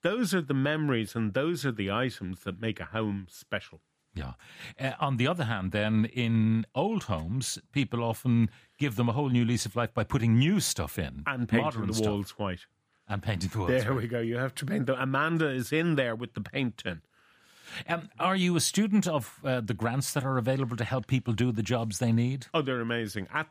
those are the memories and those are the items that make a home special. Yeah. Uh, on the other hand, then, in old homes, people often give them a whole new lease of life by putting new stuff in. And painting the walls stuff, white. And painting the walls There right. we go. You have to paint. Them. Amanda is in there with the paint tin. Um, are you a student of uh, the grants that are available to help people do the jobs they need? Oh, they're amazing. At